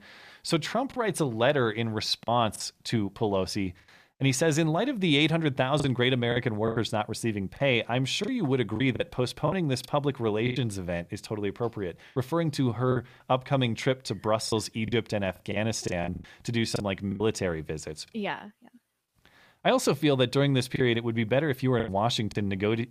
So Trump writes a letter in response to Pelosi, and he says, in light of the eight hundred thousand great American workers not receiving pay, I'm sure you would agree that postponing this public relations event is totally appropriate, referring to her upcoming trip to Brussels, Egypt, and Afghanistan to do some like military visits. yeah, yeah. I also feel that during this period, it would be better if you were in Washington nego-